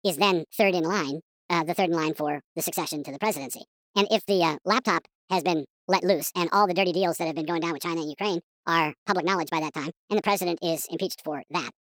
is then third in line, uh, the third in line for the succession to the presidency. And if the uh, laptop has been let loose, and all the dirty deals that have been going down with China and Ukraine are public knowledge by that time, and the president is impeached for that,